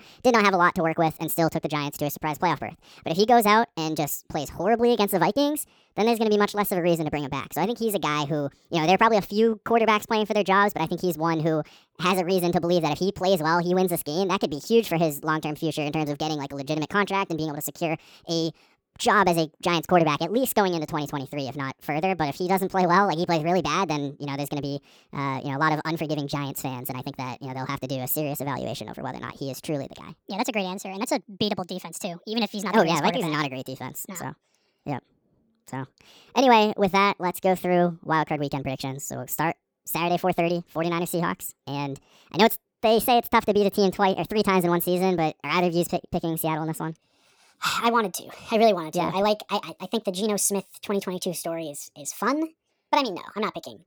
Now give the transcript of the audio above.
Did not have a lot to work with and still took the Giants to a surprise playoff berth. But if he goes out and just plays horribly against the Vikings, then there's going to be much less of a reason to bring him back. So I think he's a guy who, you know, there are probably a few quarterbacks playing for their jobs, but I think he's one who. Has a reason to believe that if he plays well, he wins this game. That could be huge for his long term future in terms of getting like a legitimate contract and being able to secure a job as a Giants quarterback, at least going into 2023, if not further. But if he doesn't play well, like he plays really bad, then, you know, there's going to be, you know, a lot of unforgiving Giants fans. And I think that, you know, they'll have to do a serious evaluation over whether or not he is truly the guy. Yeah, that's a great answer, and that's a beatable defense too. Even if he's not. The oh greatest yeah, Vikings is not a great defense. No. So, yep So, anyway, with that, let's go through wildcard weekend predictions. So we'll start Saturday, 49 ers Seahawks, and I know it's they say it's tough to beat a team twice or three times in one season, but are either of you p- picking Seattle in this one? I wanted to. I really wanted to. Yeah. I like. I, I. I think the Geno Smith 2022 story is is fun, but I mean no, I'm not picking.